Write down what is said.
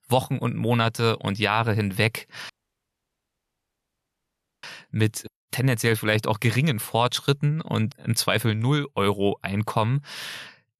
Wochen und Monate und Jahre hinweg mit tendenziell vielleicht auch geringen Fortschritten und im Zweifel Null Euro Einkommen,